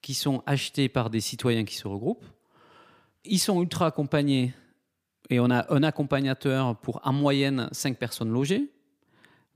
qui sont achetés par des citoyens qui se regroupent. Ils sont ultra accompagnés et on a un accompagnateur pour, en moyenne, cinq personnes logées.